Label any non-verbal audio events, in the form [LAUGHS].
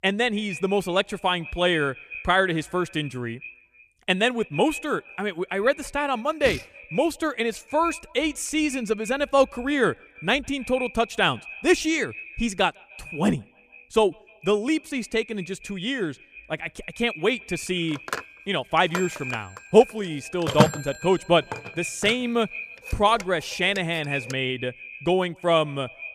and then he's the most electrifying player prior to his first injury. And then with Mostert, I mean, I read the stat on Monday: [LAUGHS] Mostert in his first eight seasons of his NFL career, 19 total touchdowns. This year, he's got 20. So the leaps he's taken in just two years—like, I, I can't wait to see you know five years from now hopefully he's still dolphins head coach but the same progress shanahan has made going from